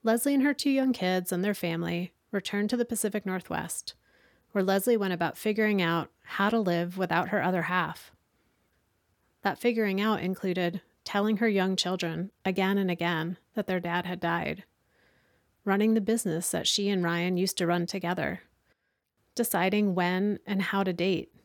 Leslie and her two young kids and their family returned to the Pacific Northwest, where Leslie went about figuring out how to live without her other half. That figuring out included telling her young children again and again that their dad had died running the business that she and ryan used to run together deciding when and how to date